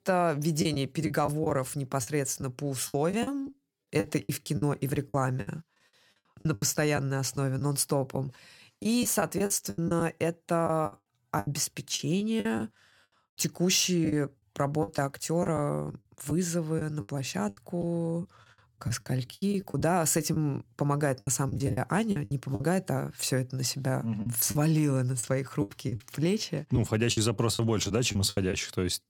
ведение переговоров непосредственно по условиям. Это и в кино, и в рекламе на постоянной основе, нон-стопом. И, соответственно, это обеспечение текущей работы актера, вызовы на площадку скольки, куда, с этим помогает на самом деле Аня, не помогает, а все это на себя угу. взвалила, на свои хрупкие плечи. Ну, входящих запросов больше, да, чем исходящих, то